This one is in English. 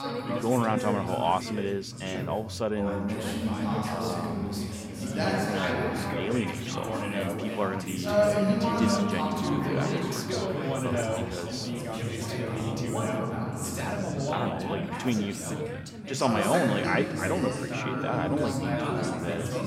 you're going around talking about how awesome it is, and all of a sudden, um, you know, you're gonna alienate yourself, and people are gonna be disingenuous with you afterwards about it because, uh, I don't know, like between you, but just on my own, like I I don't appreciate that. I don't like being told that,